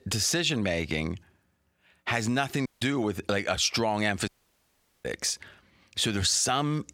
decision making has nothing do with like a strong emphasis analytics. So there's some